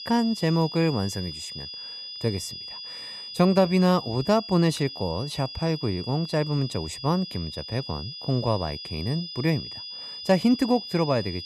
제목을 완성해 주시면 되겠습니다. 정답이나 오답 보내실 곳 샷8910 짧은 문자 50원 긴 문자 100원 콩과 마이케이는 무료입니다. 자 힌트곡 들어봐야